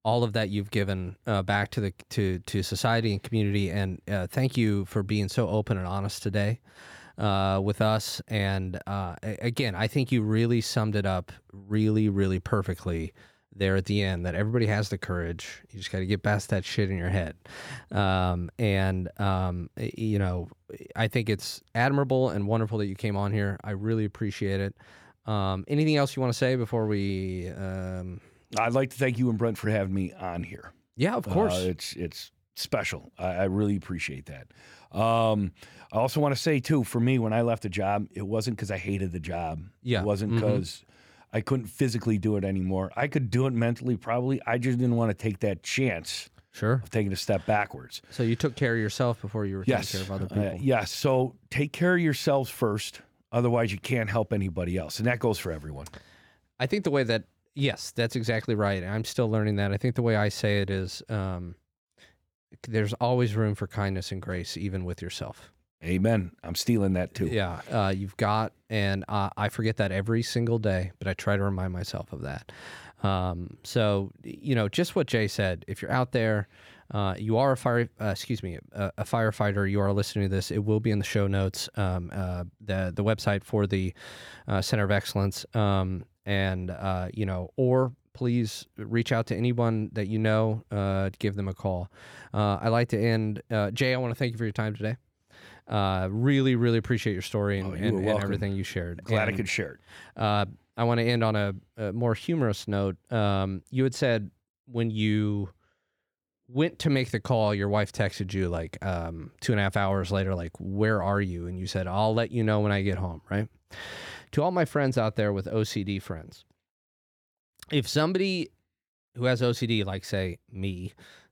All of that you've given uh, back to, the, to, to society and community. And uh, thank you for being so open and honest today uh, with us. And uh, again, I think you really summed it up really, really perfectly there at the end that everybody has the courage. You just gotta get past that shit in your head. Um and um you know I think it's admirable and wonderful that you came on here. I really appreciate it. Um anything else you want to say before we um I'd like to thank you and Brent for having me on here. Yeah of course uh, it's it's special. I, I really appreciate that. Um I also want to say too for me when I left the job it wasn't because I hated the job. Yeah. It wasn't because mm-hmm. I couldn't physically do it anymore. I could do it mentally probably. I just didn't want to take that chance sure. of taking a step backwards. So you took care of yourself before you were yes. taking care of other people. Uh, yes. So take care of yourselves first. Otherwise, you can't help anybody else. And that goes for everyone. I think the way that, yes, that's exactly right. I'm still learning that. I think the way I say it is um, there's always room for kindness and grace, even with yourself amen I'm stealing that too yeah uh, you've got and I, I forget that every single day but I try to remind myself of that um, so you know just what Jay said if you're out there uh, you are a fire uh, excuse me a, a firefighter you are listening to this it will be in the show notes um, uh, the the website for the uh, center of excellence um, and uh, you know or please reach out to anyone that you know uh, to give them a call uh, I would like to end uh, Jay I want to thank you for your time today uh, really, really appreciate your story and, oh, you and, and everything you shared. Glad and, I could share it. Uh, I want to end on a, a more humorous note. Um, you had said when you went to make the call, your wife texted you like, um, two and a half hours later, like, where are you? And you said, I'll let you know when I get home. Right. To all my friends out there with OCD friends, if somebody who has OCD, like say me